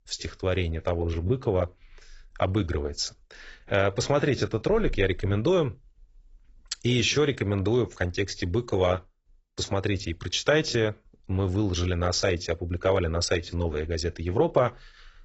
в стихотворении того же Быкова, обыгрывается. Посмотреть этот ролик я рекомендую. И еще рекомендую в контексте Быкова. Посмотрите и прочитайте. Мы выложили на сайте, опубликовали на сайте новая газета Европа.